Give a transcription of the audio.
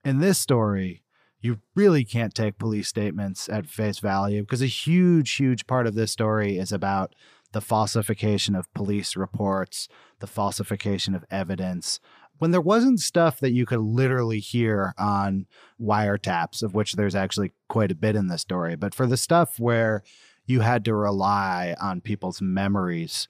In this story, you really can't take police statements at face value because a huge, huge part of this story is about the falsification of police reports, the falsification of evidence. When there wasn't stuff that you could literally hear on wiretaps, of which there's actually quite a bit in the story, but for the stuff where you had to rely on people's memories